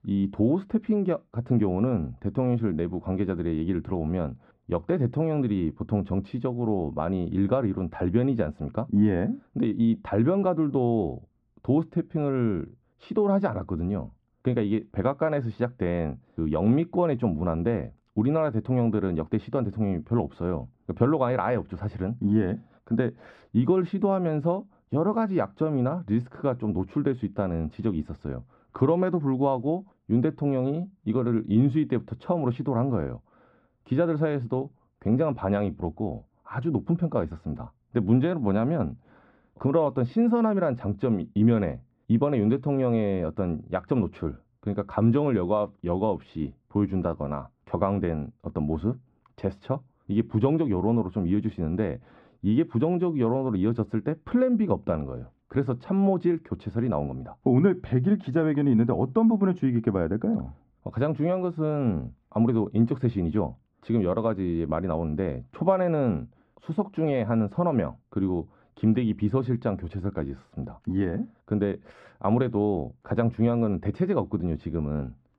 이 도우 스테핑 같은 경우는 대통령실 내부 관계자들의 얘기를 들어보면 역대 대통령들이 보통 정치적으로 많이 일가를 이룬 달변이지 않습니까? 예. 근데 이 달변가들도 도우 스테핑을 시도를 하지 않았거든요. 그러니까 이게 백악관에서 시작된 그 영미권의 좀 문화인데 우리나라 대통령들은 역대 시도한 대통령이 별로 없어요. 별로가 아니라 아예 없죠 사실은. 예. 근데 이걸 시도하면서. 여러 가지 약점이나 리스크가 좀 노출될 수 있다는 지적이 있었어요. 그럼에도 불구하고 윤 대통령이 이거를 인수위 때부터 처음으로 시도를 한 거예요. 기자들 사이에서도 굉장한 반향이 불었고 아주 높은 평가가 있었습니다. 근데 문제는 뭐냐면 그런 어떤 신선함이란 장점이면에 이번에 윤 대통령의 어떤 약점 노출 그러니까 감정을 여과 여과없이 보여준다거나 격앙된 어떤 모습 제스처 이게 부정적 여론으로 좀 이어주시는데 이게 부정적 여론으로 이어졌을 때 플랜 B가 없다는 거예요. 그래서 참모질 교체설이 나온 겁니다. 오늘 100일 기자회견이 있는데 어떤 부분에 주의 깊게 봐야 될까요? 가장 중요한 것은 아무래도 인적쇄신이죠 지금 여러 가지 말이 나오는데 초반에는 수석 중에 한 서너 명 그리고 김대기 비서실장 교체설까지 있었습니다. 예. 근데 아무래도 가장 중요한 건 대체제가 없거든요, 지금은.